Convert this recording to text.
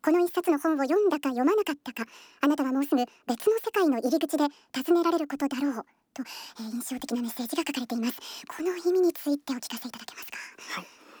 この一冊の本を読んだか読まなかったかあなたはもうすぐ別の世界の入り口で尋ねられることだろうと、えー、印象的なメッセージが書かれていますこの意味についてお聞かせいただけますか